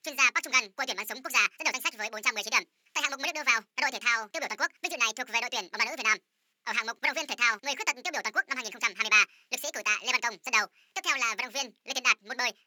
Chuyên gia Park Chung Gan của tuyển bắn súng quốc gia dẫn đầu danh sách với 419 điểm. Tại hạng mục mới được đưa vào là đội thể thao tiêu biểu toàn quốc, vinh dự này thuộc về đội tuyển bóng đá nữ Việt Nam. Ở hạng mục vận động viên thể thao người khuyết tật tiêu biểu toàn quốc năm 2023, lực sĩ cử tạ Lê Văn Công dẫn đầu. Tiếp theo là vận động viên Lê Tiến Đạt môn bơi